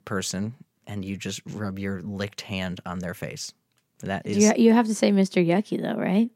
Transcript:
person and you just rub your licked hand on their face that is you have to say mr yucky though right